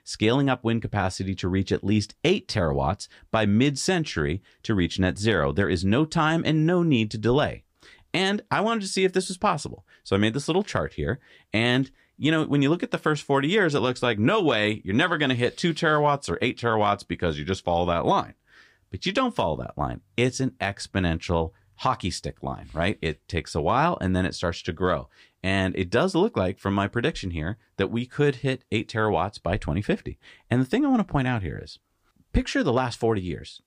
scaling up wind capacity to reach at least 8 terawatts by mid-century to reach net zero there is no time and no need to delay and I wanted to see if this was possible. So I made this little chart here. And, you know, when you look at the first 40 years, it looks like no way you're never gonna hit two terawatts or eight terawatts because you just follow that line. But you don't follow that line. It's an exponential hockey stick line, right? It takes a while and then it starts to grow. And it does look like, from my prediction here, that we could hit eight terawatts by 2050. And the thing I wanna point out here is picture the last 40 years